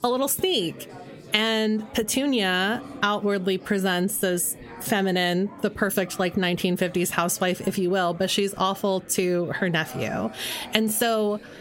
a little sneak and petunia outwardly presents as feminine the perfect like 1950s housewife if you will but she's awful to her nephew and so